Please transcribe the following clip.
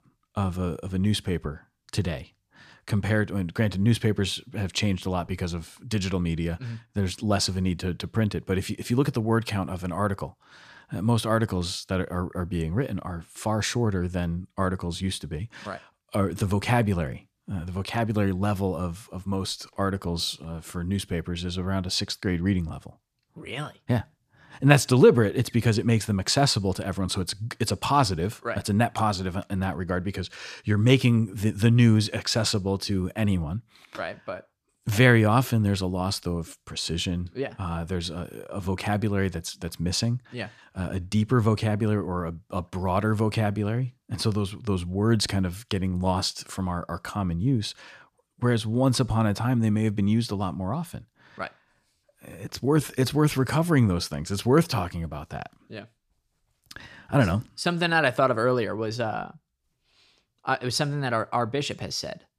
of a, of a newspaper today, compared to, and granted newspapers have changed a lot because of digital media, mm-hmm. there's less of a need to, to print it. But if you, if you look at the word count of an article, uh, most articles that are, are being written are far shorter than articles used to be. Right. Or the vocabulary uh, the vocabulary level of, of most articles uh, for newspapers is around a sixth grade reading level really yeah and that's deliberate it's because it makes them accessible to everyone so it's it's a positive that's right. a net positive in that regard because you're making the, the news accessible to anyone right but very often, there's a loss, though, of precision. Yeah. Uh, there's a, a vocabulary that's that's missing. Yeah. Uh, a deeper vocabulary or a, a broader vocabulary, and so those those words kind of getting lost from our, our common use. Whereas once upon a time they may have been used a lot more often. Right. It's worth it's worth recovering those things. It's worth talking about that. Yeah. I it's don't know. Something that I thought of earlier was uh, uh, it was something that our our bishop has said.